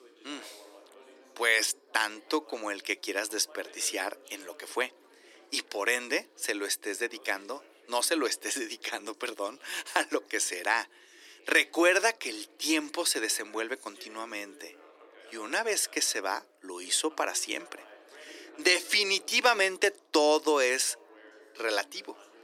Pues tanto como el que quieras desperdiciar en lo que fue y por ende se lo estés dedicando, no se lo estés dedicando, perdón, a lo que será. Recuerda que el tiempo se desenvuelve continuamente y una vez que se va lo hizo para siempre. Definitivamente todo es relativo.